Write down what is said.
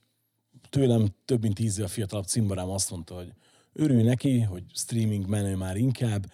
tőlem több mint tíz a fiatalabb cimbarám azt mondta, hogy örülj neki, hogy streaming menő már inkább,